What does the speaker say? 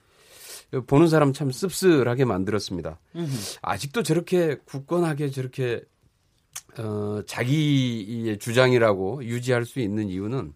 보는 사람 참 씁쓸하게 만들었습니다 아직도 저렇게 굳건하게 저렇게 어, 자기의 주장이라고 유지할 수 있는 이유는